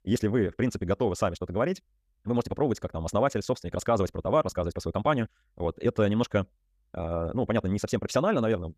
И если вы, в принципе, готовы сами что-то говорить, вы можете попробовать как там основатель, собственник, рассказывать про товар, рассказывать про свою компанию. Вот, это немножко... Uh, ну, понятно, не совсем профессионально,